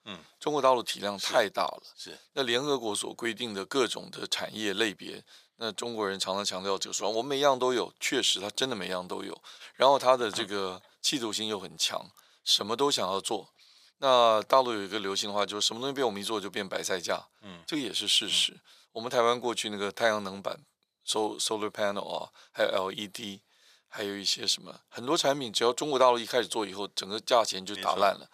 嗯，中国大陆体量太大了，是那联合国所规定的各种的产业类别，那中国人常常强调就是说，我们每样都有，确实它真的每样都有，然后它的这个气度性又很强，什么都想要做，那大陆有一个流行的话，就是什么东西被我们一做就变白菜价，嗯，这个也是事实。我们台湾过去那个太阳能板，so solar panel 啊，还有 LED。还有一些什么很多产品，只要中国大陆一开始做以后，整个价钱就打烂